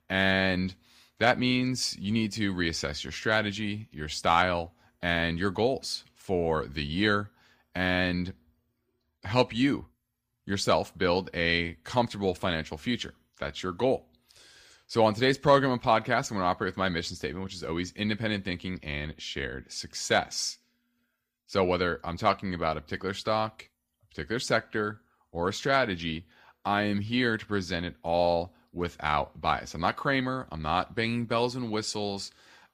And that means you need to reassess your strategy, your style, and your goals for the year and help you yourself build a comfortable financial future. That's your goal. So, on today's program and podcast, I'm gonna operate with my mission statement, which is always independent thinking and shared success. So, whether I'm talking about a particular stock, a particular sector, or a strategy, I am here to present it all. Without bias. I'm not Kramer. I'm not banging bells and whistles